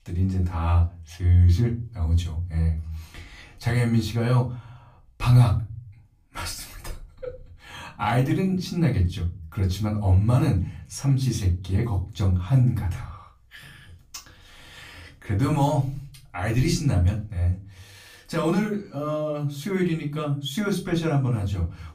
이제 다 슬슬 나오죠. 예. 장현민 씨가요, 방학. 맞습니다. 아이들은 신나겠죠. 그렇지만 엄마는 삼시세끼에 걱정 한가다. 그래도 뭐, 아이들이 신나면, 네. 자, 오늘, 어, 수요일이니까 수요 스페셜 한번 하죠.